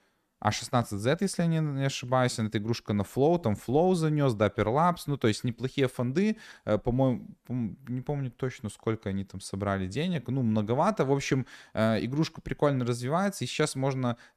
а 16Z, если я не ошибаюсь, это игрушка на Flow, там Flow занес, да, перлапс. ну, то есть неплохие фонды, по-моему, не помню точно, сколько они там собрали денег, ну, многовато, в общем, игрушка прикольно развивается, и сейчас можно